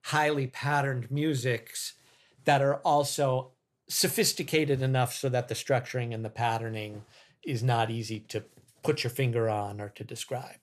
highly patterned musics that are also sophisticated enough so that the structuring and the patterning is not easy to put your finger on or to